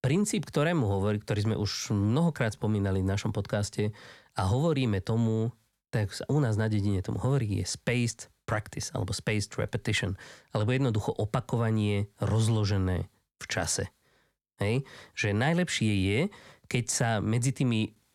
princíp, ktorému hovorí, ktorý sme už mnohokrát spomínali v našom podcaste a hovoríme tomu, tak sa u nás na dedine tomu hovorí, je spaced practice, alebo spaced repetition, alebo jednoducho opakovanie rozložené v čase. Hej. Že najlepšie je, keď sa medzi tými